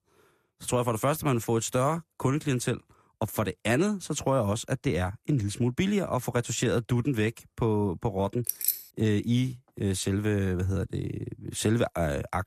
så tror jeg for det første at man får et større kundeklientel og for det andet så tror jeg også at det er en lille smule billigere at få retuscheret dutten væk på på rotten øh, i øh, selve hvad hedder det selve øh,